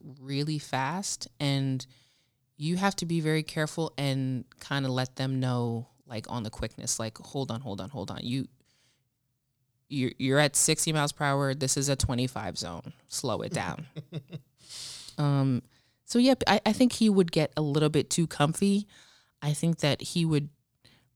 really fast. and, you have to be very careful and kind of let them know like on the quickness like hold on hold on hold on you you're, you're at 60 miles per hour this is a 25 zone slow it down um so yeah I, I think he would get a little bit too comfy i think that he would